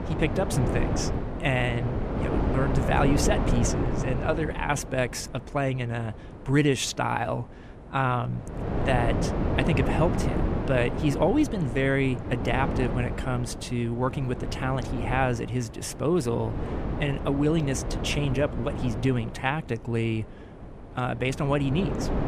he picked up some things and you know learned to value set pieces and other aspects of playing in a British style um, that I think have helped him. but he's always been very adaptive when it comes to working with the talent he has at his disposal and a willingness to change up what he's doing tactically uh, based on what he needs